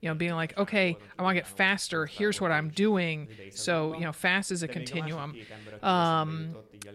you know being like okay i want to get faster here's what i'm doing so you know fast is a continuum um,